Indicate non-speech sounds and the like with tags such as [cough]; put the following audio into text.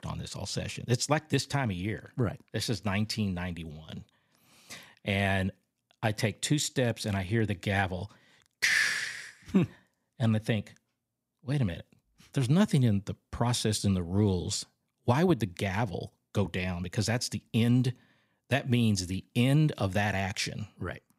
on this all session. It's like this time of year, right? This is 1991, and I take two steps, and I hear the gavel, [laughs] and I think, "Wait a minute. There's nothing in the process and the rules. Why would the gavel?" Go down because that's the end. That means the end of that action. Right.